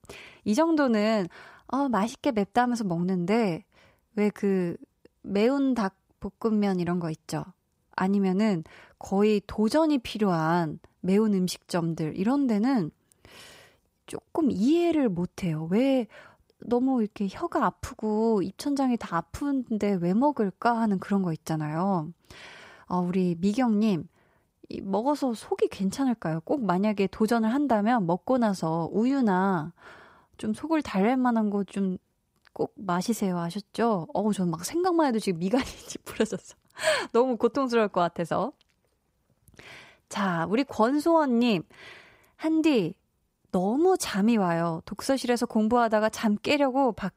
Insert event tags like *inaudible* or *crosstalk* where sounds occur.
이 정도는 어, 맛있게 맵다 하면서 먹는데 왜그 매운 닭 볶음면 이런 거 있죠? 아니면은 거의 도전이 필요한 매운 음식점들 이런데는 조금 이해를 못해요. 왜 너무 이렇게 혀가 아프고 입천장이 다 아픈데 왜 먹을까 하는 그런 거 있잖아요. 아 어, 우리 미경님 먹어서 속이 괜찮을까요? 꼭 만약에 도전을 한다면 먹고 나서 우유나 좀 속을 달랠 만한 거좀꼭 마시세요. 하셨죠? 어우, 저막 생각만 해도 지금 미간이 지 부러졌어. *laughs* 너무 고통스러울 것 같아서. 자, 우리 권소원님, 한디, 너무 잠이 와요. 독서실에서 공부하다가 잠 깨려고